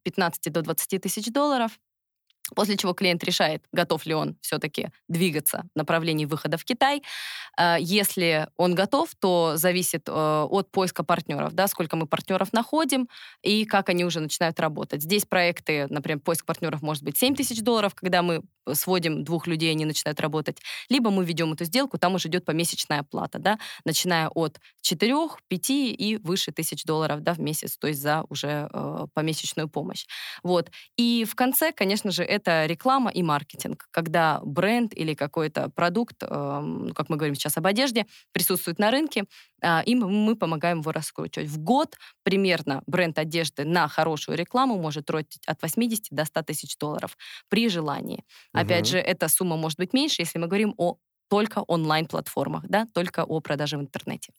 15 до 20 тысяч долларов. После чего клиент решает, готов ли он все-таки двигаться в направлении выхода в Китай. Если он готов, то зависит от поиска партнеров, да, сколько мы партнеров находим и как они уже начинают работать. Здесь проекты, например, поиск партнеров может быть 7 тысяч долларов, когда мы Сводим двух людей, они начинают работать. Либо мы ведем эту сделку, там уже идет помесячная плата, да, начиная от 4, 5 и выше тысяч долларов да, в месяц, то есть за уже э, помесячную помощь. Вот. И в конце, конечно же, это реклама и маркетинг, когда бренд или какой-то продукт, э, ну, как мы говорим сейчас об одежде, присутствует на рынке и мы помогаем его раскручивать. В год примерно бренд одежды на хорошую рекламу может тратить от 80 до 100 тысяч долларов при желании. Угу. Опять же, эта сумма может быть меньше, если мы говорим о только онлайн-платформах, да, только о продаже в интернете.